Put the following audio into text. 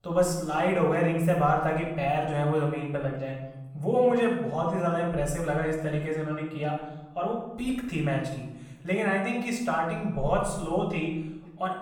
तो बस स्लाइड हो गए रिंग से बाहर ताकि पैर जो हैं वो ज़मीन पे लग जाएँ वो मुझे बहुत ही ज़्यादा इम्प्रेसिव लगा जिस तरीके से उन्होंने किया और वो पीक थी मैच की लेकिन आई थिंक की स्टार्टिंग बहुत स्लो थी और